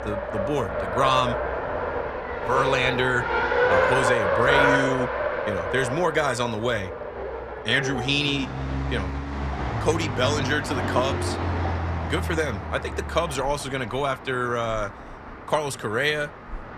the, the board DeGrom, Verlander, uh, Jose Abreu. You know, there's more guys on the way. Andrew Heaney, you know, Cody Bellinger to the Cubs. Good for them. I think the Cubs are also going to go after uh, Carlos Correa.